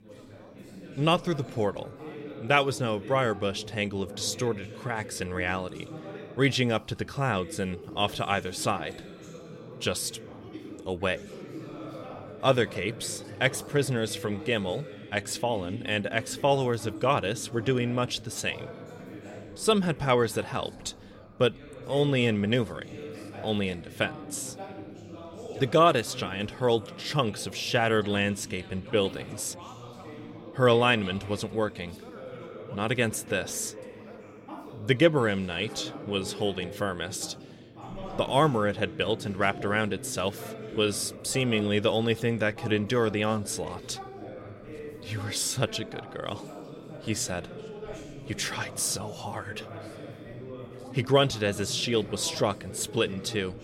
not through the portal. that was now a briar bush tangle of distorted cracks in reality, reaching up to the clouds and off to either side. just away. Other capes, ex prisoners from Gimel, ex fallen, and ex followers of Goddess, were doing much the same. Some had powers that helped, but only in maneuvering, only in defense. The Goddess Giant hurled chunks of shattered landscape and buildings. Her alignment wasn't working. Not against this. The Gibberim Knight was holding firmest. The armor it had built and wrapped around itself. Was seemingly the only thing that could endure the onslaught. You were such a good girl, he said. You tried so hard. He grunted as his shield was struck and split in two.